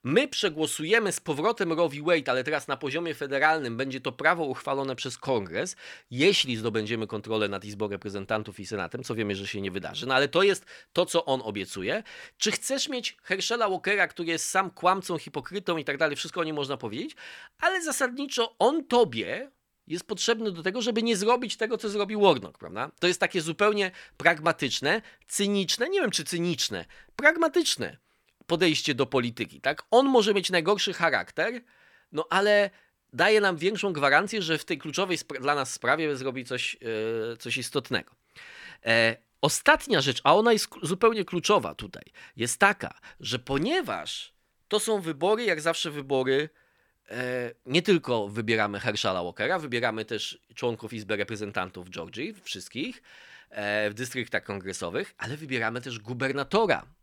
my przegłosujemy z powrotem v. Wade, ale teraz na poziomie federalnym będzie to prawo uchwalone przez kongres. Jeśli zdobędziemy kontrolę nad Izbą Reprezentantów i Senatem, co wiemy, że się nie wydarzy, no ale to jest to, co on obiecuje. Czy chcesz mieć Herschela Walkera, który jest sam kłamcą, hipokrytą i tak dalej, wszystko o nim można powiedzieć, ale zasadniczo on tobie jest potrzebny do tego, żeby nie zrobić tego, co zrobił Warnock, prawda? To jest takie zupełnie pragmatyczne, cyniczne, nie wiem czy cyniczne, pragmatyczne podejście do polityki, tak? On może mieć najgorszy charakter, no ale daje nam większą gwarancję, że w tej kluczowej spra- dla nas sprawie zrobi coś, yy, coś istotnego. E, ostatnia rzecz, a ona jest k- zupełnie kluczowa tutaj, jest taka, że ponieważ to są wybory, jak zawsze wybory, nie tylko wybieramy Herszala Walkera, wybieramy też członków Izby Reprezentantów Georgii, wszystkich w dystryktach kongresowych, ale wybieramy też gubernatora